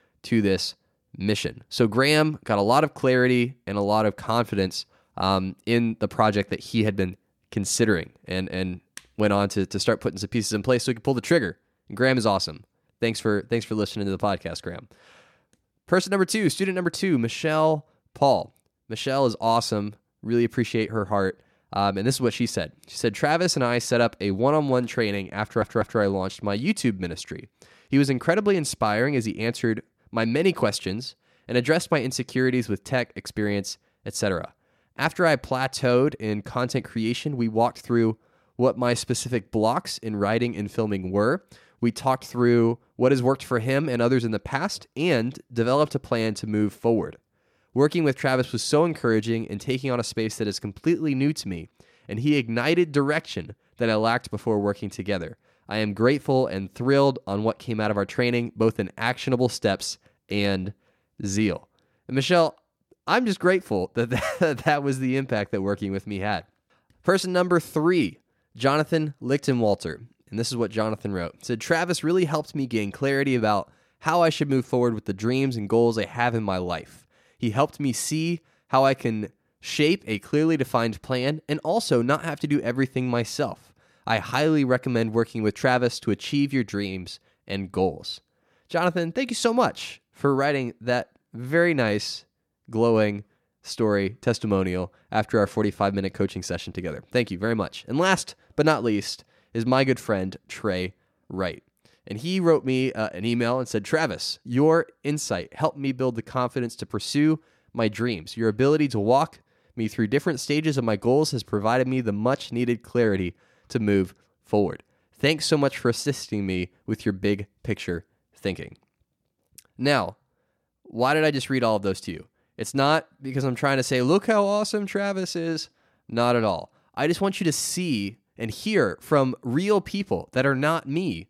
to this mission. So, Graham got a lot of clarity and a lot of confidence. Um, in the project that he had been considering and, and went on to, to start putting some pieces in place so he could pull the trigger and graham is awesome thanks for, thanks for listening to the podcast graham person number two student number two michelle paul michelle is awesome really appreciate her heart um, and this is what she said she said travis and i set up a one-on-one training after i launched my youtube ministry he was incredibly inspiring as he answered my many questions and addressed my insecurities with tech experience etc after I plateaued in content creation, we walked through what my specific blocks in writing and filming were. We talked through what has worked for him and others in the past and developed a plan to move forward. Working with Travis was so encouraging and taking on a space that is completely new to me, and he ignited direction that I lacked before working together. I am grateful and thrilled on what came out of our training, both in actionable steps and zeal. And Michelle, I'm just grateful that that was the impact that working with me had. Person number three, Jonathan Lichtenwalter. And this is what Jonathan wrote. Said Travis really helped me gain clarity about how I should move forward with the dreams and goals I have in my life. He helped me see how I can shape a clearly defined plan and also not have to do everything myself. I highly recommend working with Travis to achieve your dreams and goals. Jonathan, thank you so much for writing that very nice. Glowing story testimonial after our 45 minute coaching session together. Thank you very much. And last but not least is my good friend, Trey Wright. And he wrote me uh, an email and said, Travis, your insight helped me build the confidence to pursue my dreams. Your ability to walk me through different stages of my goals has provided me the much needed clarity to move forward. Thanks so much for assisting me with your big picture thinking. Now, why did I just read all of those to you? It's not because I'm trying to say look how awesome Travis is, not at all. I just want you to see and hear from real people that are not me